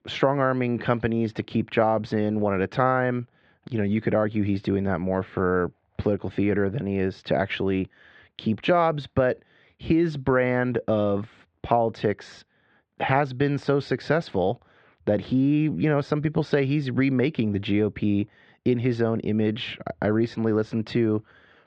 strong arming companies to keep jobs in one at a time. You know, you could argue he's doing that more for political theater than he is to actually keep jobs. But his brand of Politics has been so successful that he, you know, some people say he's remaking the GOP in his own image. I recently listened to